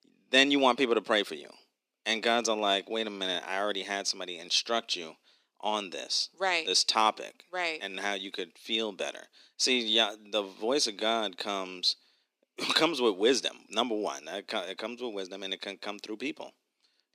then you want people to pray for you, and God's like, "Wait a minute! I already had somebody instruct you on this, right? This topic, right? And how you could feel better. See, yeah, the voice of God comes comes with wisdom. Number one, it comes with wisdom, and it can come through people.